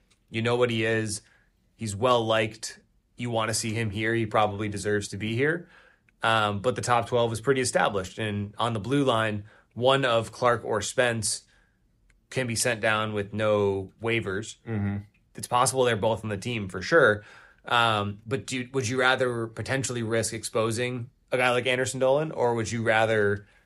You know what he is. He's well liked. You want to see him here. He probably deserves to be here. Um, but the top 12 is pretty established. And on the blue line, one of Clark or Spence can be sent down with no waivers. Mm hmm. It's possible they're both on the team for sure. Um, but do, would you rather potentially risk exposing a guy like Anderson Dolan, or would you rather